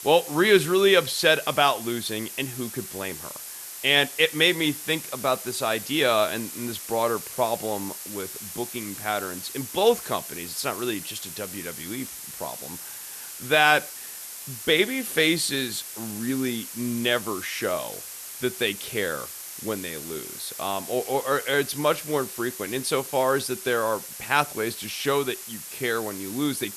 "Well, Rhea's really upset about losing and who could blame her." And it made me think about this idea and, and this broader problem with booking patterns in both companies. It's not really just a WWE problem that baby faces really never show that they care when they lose. Um, or, or, or it's much more infrequent insofar as that there are pathways to show that you care when you lose. They